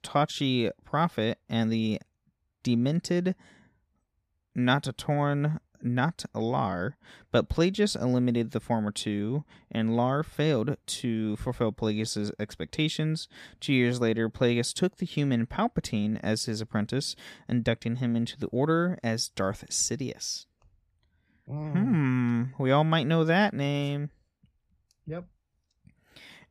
prophet and the demented not a torn not a Lar, but Plagius eliminated the former two, and Lar failed to fulfill Plagueis' expectations. Two years later Plagueis took the human Palpatine as his apprentice, inducting him into the order as Darth Sidious. Um. Hmm we all might know that name Yep